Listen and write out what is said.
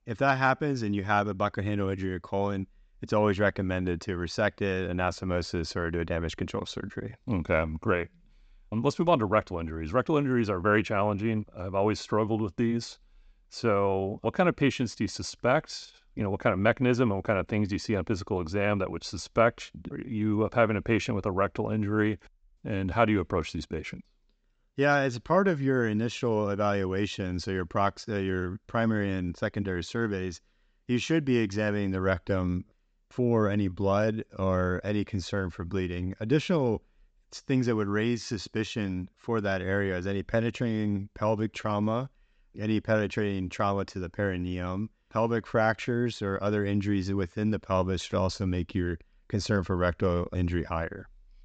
If that happens and you have a bucket handle injury of your colon, it's always recommended to resect it, anastomosis, or do a damage control surgery. Okay, great. Um, let's move on to rectal injuries. Rectal injuries are very challenging. I've always struggled with these. So, what kind of patients do you suspect? You know, what kind of mechanism and what kind of things do you see on a physical exam that would suspect you of having a patient with a rectal injury? And how do you approach these patients? Yeah, as part of your initial evaluation, so your proxy, uh, your primary and secondary surveys, you should be examining the rectum for any blood or any concern for bleeding additional things that would raise suspicion for that area is any penetrating pelvic trauma any penetrating trauma to the perineum pelvic fractures or other injuries within the pelvis should also make your concern for rectal injury higher